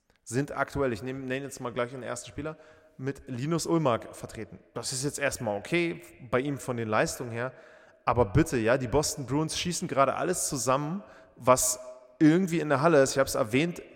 Sind aktuell, ich nehme nehm jetzt mal gleich den ersten Spieler, mit Linus Ulmark vertreten. Das ist jetzt erstmal okay bei ihm von den Leistungen her, aber bitte, ja, die Boston Bruins schießen gerade alles zusammen, was irgendwie in der Halle ist. Ich habe es erwähnt,